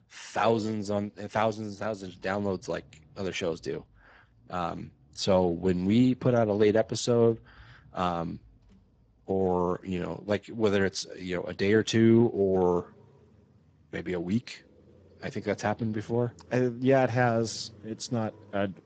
thousands on thousands and thousands of downloads like other shows do. Um, so when we put out a late episode. Um, or you know like whether it's you know a day or two or maybe a week i think that's happened before uh, yeah it has it's not a,